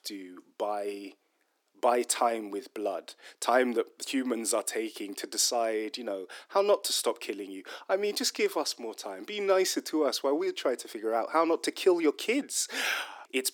to buy by time with blood time that humans are taking to decide you know how not to stop killing you i mean just give us more time be nicer to us while we try to figure out how not to kill your kids it's